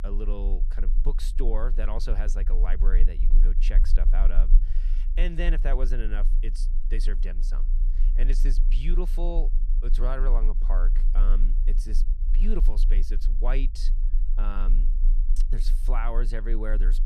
a little kind of bookstore that also has like a library that you can go check stuff out of, and then if that wasn't enough, it's they serve dim sum, and it's this beautiful. It's right along a park. Um, it's this beautiful space. It's white. Um, there's flowers everywhere. There's